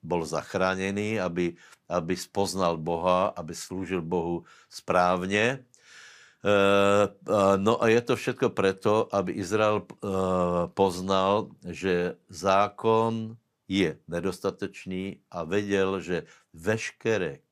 byl zachráněný, aby, aby spoznal Boha, aby sloužil Bohu správně. No a je to všechno proto, aby Izrael poznal, že zákon je nedostatečný a věděl, že veškeré